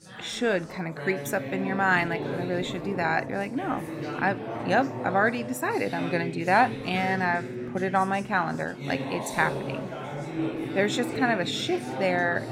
should kind of creeps up in your mind, like, oh, I really should do that, you're like, no, I, yep, I've already decided I'm going to do that and I've put it on my calendar. Like it's happening. There's just kind of a shift there.